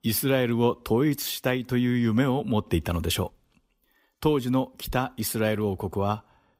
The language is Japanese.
イスラエルを統一したいという夢を持っていたのでしょう。当時の北イスラエル王国は